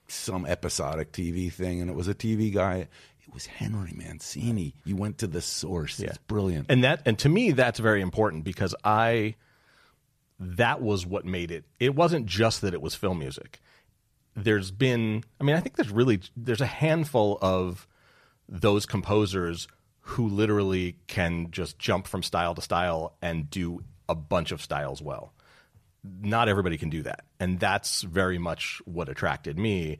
some episodic TV thing, and it was a TV guy. It was Henry Mancini. You went to the source. Yeah. It's brilliant, and that and to me that's very important because I that was what made it it wasn't just that it was film music there's been i mean i think there's really there's a handful of those composers who literally can just jump from style to style and do a bunch of styles well not everybody can do that and that's very much what attracted me